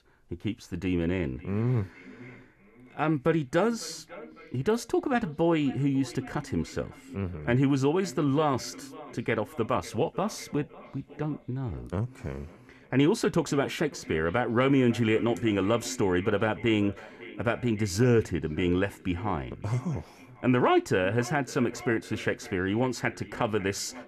He keeps the demon in. Mm. Um but he does he does talk about a boy who used to cut himself, mm-hmm. and he was always the last to get off the bus. What bus? We we don't know. Okay. And he also talks about Shakespeare, about Romeo and Juliet not being a love story, but about being about being deserted and being left behind. Oh. And the writer has had some experience with Shakespeare. He once had to cover this